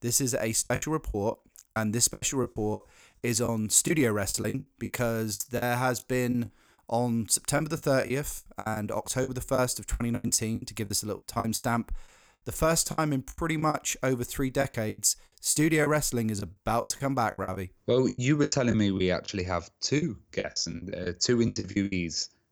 This is a special report, and this special report is on studio wrestling, because there has been on September the 30th and October the 1st of 2019, to give this a little timestamp, the first time in pretty much over three decades, studio wrestling is about to come back, Ravi. Well, you were telling me we actually have two guests and uh, two interviewees